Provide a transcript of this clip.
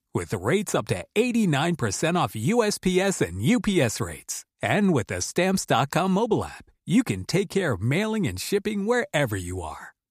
With rates up to 89% off USPS and UPS rates. And with the Stamps.com mobile app, you can take care of mailing and shipping wherever you are.